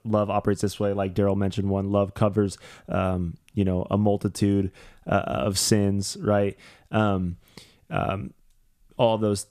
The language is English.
love operates this way. Like Daryl mentioned, one love covers, um, you know, a multitude uh, of sins, right? Um, um, all those